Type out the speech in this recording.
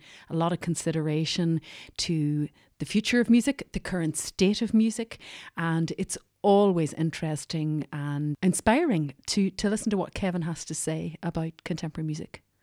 a lot of consideration to the future of music, the current state of music, and it's. Always interesting and inspiring to, to listen to what Kevin has to say about contemporary music.